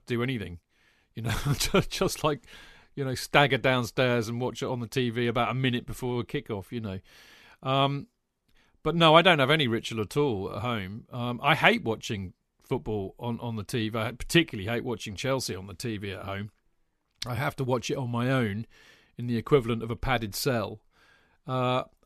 to do anything. You know, just like, you know, stagger downstairs and watch it on the TV about a minute before a kickoff. You know, um, but no, I don't have any ritual at all at home. Um, I hate watching football on, on the TV. I particularly hate watching Chelsea on the TV at home. I have to watch it on my own, in the equivalent of a padded cell, uh,